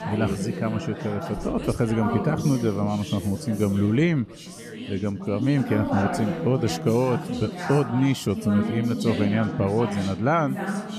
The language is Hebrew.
ולהחזיק כמה שיותר הפתות, ואחרי זה גם פיתחנו את זה ואמרנו שאנחנו רוצים גם לולים וגם כרמים, כי אנחנו רוצים עוד השקעות בעוד נישות, זאת אומרת אם לצורך העניין פרות זה נדל"ן,